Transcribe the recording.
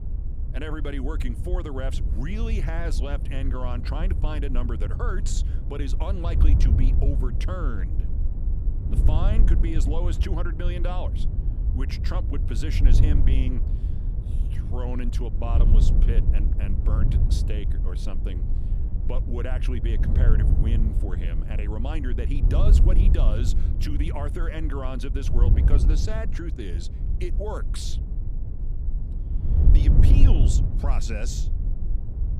And everybody working for the refs really has left Engeron trying to find a number that hurts, but is unlikely to be overturned. The fine could be as low as $200 million, which Trump would position as him being thrown into a bottomless pit and, and burnt at the stake or something, but would actually be a comparative win for him and a reminder that he does what he does to the Arthur Engerons of this world because the sad truth is it works. The appeals process.